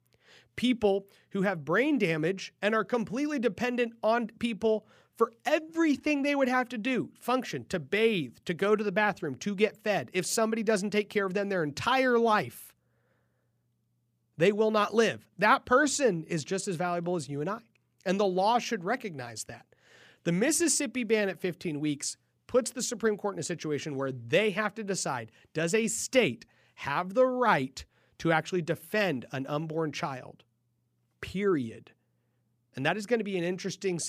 People who have brain damage and are completely dependent on people for everything they would have to do function, to bathe, to go to the bathroom, to get fed. If somebody doesn't take care of them their entire life, they will not live. That person is just as valuable as you and I. And the law should recognize that. The Mississippi ban at 15 weeks puts the Supreme Court in a situation where they have to decide does a state have the right to actually defend an unborn child? Period. And that is going to be an interesting